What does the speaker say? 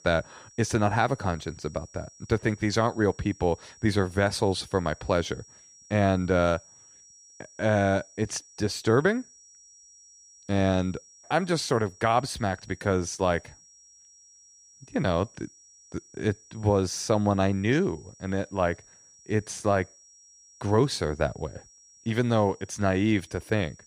that is to not have a conscience about that. To think these aren't real people; these are vessels for my pleasure. And uh, uh, it's disturbing. And I'm just sort of gobsmacked because, like, you know, th- th- it was someone I knew, and it like it's like grosser that way, even though it's naive to think